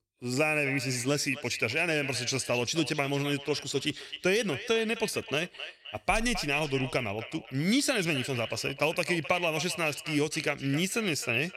za neviem, myslím si, z si počítaš, ja neviem proste, čo sa stalo, či do teba možno trošku sotí, to je jedno, to je nepodstatné. A padne ti náhodou ruka na loptu, nič sa nezmení v tom zápase, tá lopta keby padla na 16, hocika, nič sa nestane,